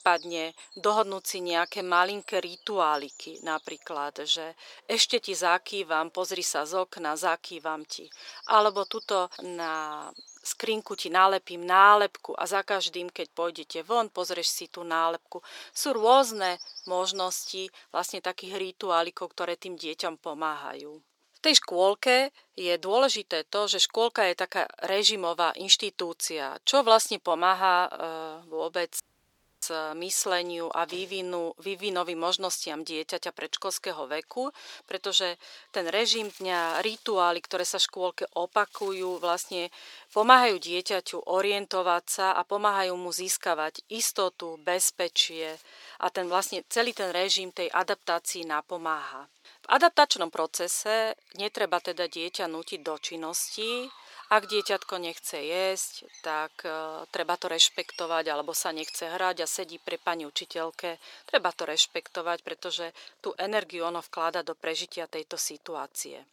dohodnúť si nejaké malinké rituáliky, napríklad, že ešte ti zakývam, pozri sa z okna, zakývam ti. Alebo tuto na skrinku ti nálepím nálepku a za každým, keď pôjdete von, pozrieš si tú nálepku. Sú rôzne možnosti vlastne takých rituálikov, ktoré tým dieťom pomáhajú. V tej škôlke je dôležité to, že škôlka je taká režimová inštitúcia, čo vlastne pomáha vôbec mysleniu a vývinu, vývinovým možnostiam dieťaťa predškolského veku, pretože ten režim dňa, rituály, ktoré sa škôlke opakujú, vlastne pomáhajú dieťaťu orientovať sa a pomáhajú mu získavať istotu, bezpečie a ten vlastne celý ten režim tej adaptácii napomáha. V adaptačnom procese netreba teda dieťa nutiť do činnosti. Ak dieťatko nechce jesť, tak treba to rešpektovať, alebo sa nechce hrať a sedí pre pani učiteľke. Treba to rešpektovať, pretože tú energiu ono vklada do prežitia tejto situácie.